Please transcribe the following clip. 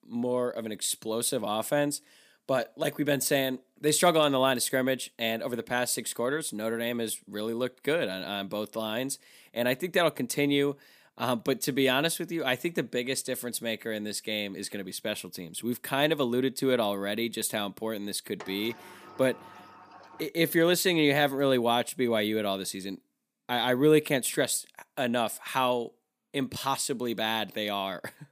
more of an explosive offense. But, like we've been saying, they struggle on the line of scrimmage. And over the past six quarters, Notre Dame has really looked good on, on both lines. And I think that'll continue. Um, but to be honest with you, I think the biggest difference maker in this game is going to be special teams. We've kind of alluded to it already, just how important this could be. But if you're listening and you haven't really watched BYU at all this season, I, I really can't stress enough how impossibly bad they are.